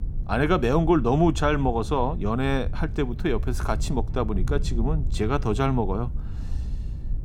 아내가 매운 걸 너무 잘 먹어서 연애할 때부터 옆에서 같이 먹다 보니까 지금은 제가 더잘 먹어요.